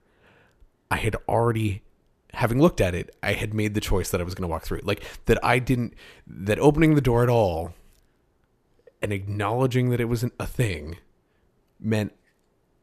I had already having looked at it i had made the choice that i was going to walk through it like that i didn't that opening the door at all and acknowledging that it wasn't a thing meant